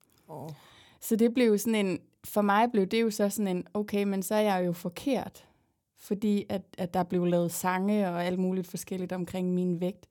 Oh. Så det blev sådan en for mig blev det jo så sådan en okay, men så er jeg jo forkert, fordi at, at der blev lavet sange og alt muligt forskelligt omkring min vægt.